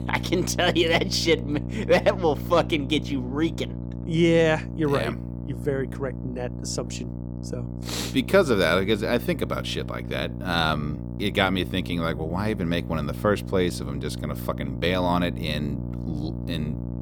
I can tell you that shit that will fucking get you reeking. Yeah, you're Damn. right. You're very correct in that assumption. So, because of that, because I think about shit like that, um, it got me thinking like, well, why even make one in the first place if I'm just going to fucking bail on it in in